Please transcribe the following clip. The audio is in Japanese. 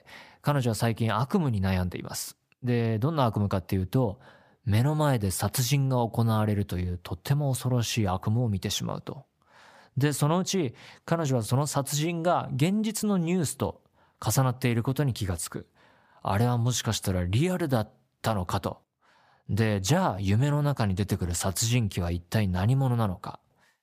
彼女は最近悪夢に悩んでいます。で、どんな悪夢かっていうと、目の前で殺人が行われるというとっても恐ろしい悪夢を見てしまうと。で、そのうち彼女はその殺人が現実のニュースと、重なっていることに気がつく。あれはもしかしたらリアルだったのかと。で、じゃあ夢の中に出てくる殺人鬼は一体何者なのか